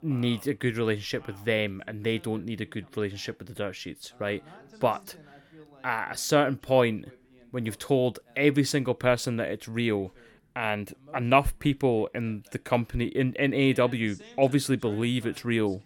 need a good relationship with them and they don't need a good relationship with the dirt sheets, right? But at a certain point when you've told every single person that it's real and enough people in the company in in AW obviously believe it's real